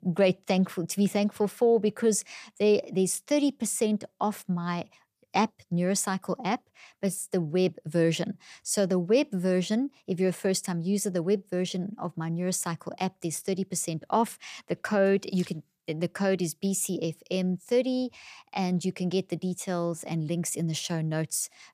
great thankful, to be thankful for because there's 30% off my app, NeuroCycle app, but it's the web version. So the web version, if you're a first-time user, the web version of my NeuroCycle app, there's 30% off the code. You can... The code is bcfm thirty, and you can get the details and links in the show notes